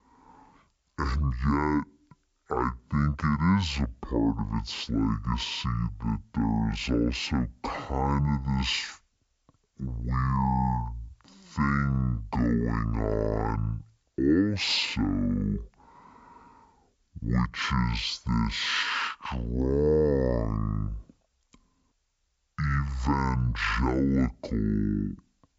and yet I think it is a part of its legacy that there is also kind of this weird thing going on also which is this strong evangelical